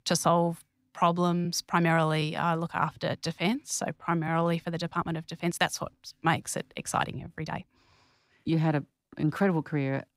to solve problems. Primarily, I look after defence, so primarily for the Department of Defence. That's what makes it exciting every day. You had an incredible career